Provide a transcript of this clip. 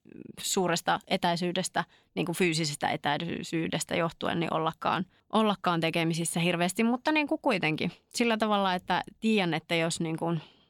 suuresta etäisyydestä, niin kuin fyysisestä etäisyydestä johtuen, niin ollakaan, ollakaan tekemisissä hirveästi. Mutta niin kuin kuitenkin sillä tavalla, että tiedän, että jos niin kuin,